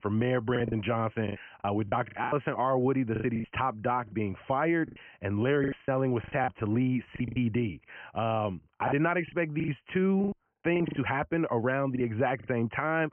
from Mayor Brandon Johnson, uh, with Dr. Allison R. Woody, the city's top doc, being fired, and Larry Snelling was tapped to lead CPD. Um, I did not expect these two. Things to happen around the exact same time.